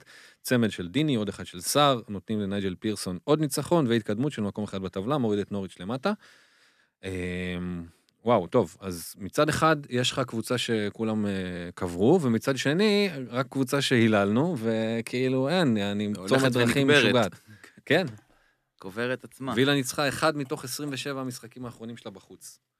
צמד של דיני, עוד אחד של סער, נותנים לנייג'ל פירסון עוד ניצחון והתקדמות של מקום אחד בטבלה, מוריד את נוריץ' למטה. וואו, טוב, אז מצד אחד יש לך קבוצה שכולם קברו, ומצד שני, רק קבוצה שהיללנו, וכאילו, אין, אני עם צומת דרכים משוגעת. כן. קובר את עצמה. וילה ניצחה אחד מתוך 27 המשחקים האחרונים שלה בחוץ.